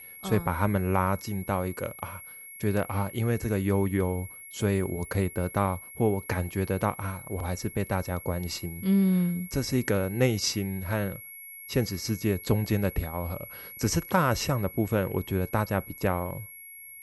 ，所以把他们拉近到一个、哦、啊，觉得啊，因为这个悠悠，所以我可以得到，或我感觉得到啊，我还是被大家关心。嗯，这是一个内心和现实世界中间的调和，只是大象的部分，我觉得大家比较